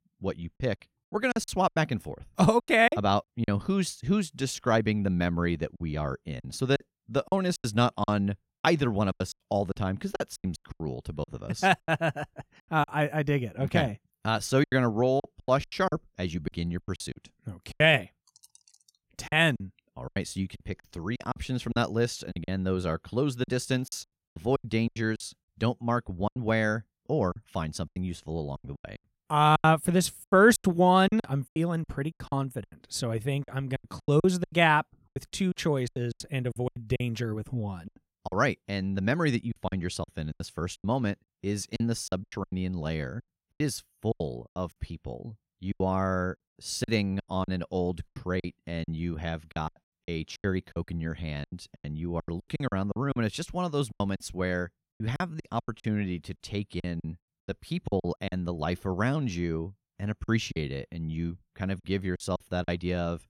what you pick. We're going to swap back and forth. Okay. About you know who's who's describing the memory that we are in, so that the onus is not on either one of us all the time because that seems cruel to both of us. uh, I, I dig it. Okay. okay. Uh, so you're going to roll plus sharp as you begin your pursuit. Okay ten alright so you can pick three options from that list and again those are close the distance avoid dangers don't mark one where or find something useful along the way uh for this first one i'm feeling pretty confident so i think i'm gonna close the gap with two choices and avoid danger with one alright and the memory that you find yourself in in this first moment is in the subterranean layer it is full of people you are sitting on an old crate and you have got a cherry coke in your hand and you are looking around the room and it's just one of those moments where you have the opportunity to take in the people and the life around you and appreciate it and you kind of give yourself that idea of